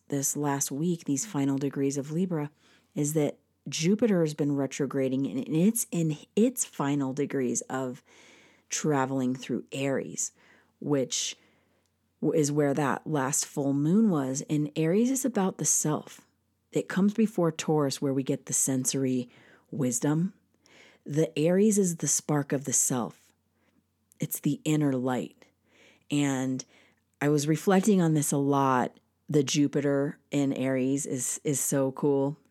this last week, these final degrees of Libra, is that Jupiter has been retrograding and it's in its final degrees of traveling through Aries, which is where that last full moon was and Aries is about the self It comes before Taurus where we get the sensory wisdom the Aries is the spark of the self it's the inner light and i was reflecting on this a lot the jupiter in aries is is so cool